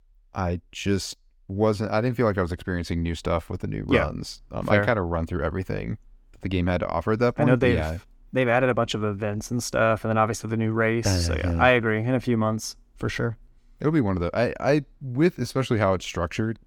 I just wasn't. I didn't feel like I was experiencing new stuff with the new runs. Yeah. Um, I kind of run through everything that the game had to offer at that point. I know they've yeah, they've added a bunch of events and stuff, and then obviously the new race. Yeah, yeah, yeah. I agree. In a few months, for sure, it'll be one of the I, I with especially how it's structured.